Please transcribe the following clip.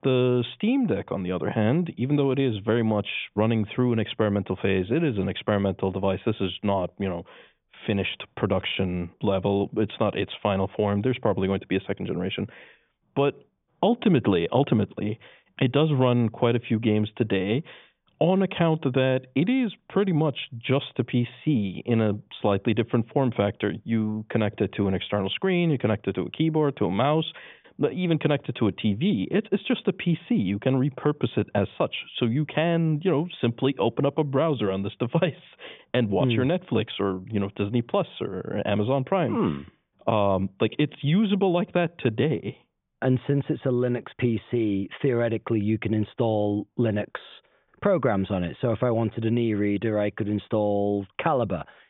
the steam deck on the other hand even though it is very much running through an experimental phase it is an experimental device this is not you know finished production level it's not its final form there's probably going to be a second generation but ultimately ultimately it does run quite a few games today, on account of that it is pretty much just a PC in a slightly different form factor. You connect it to an external screen, you connect it to a keyboard, to a mouse, even connect it to a TV. It's it's just a PC. You can repurpose it as such. So you can you know simply open up a browser on this device and watch mm. your Netflix or you know Disney Plus or Amazon Prime. Mm. Um, like it's usable like that today. And since it's a Linux PC, theoretically, you can install Linux programs on it. So, if I wanted an e e-reader, I could install Calibre.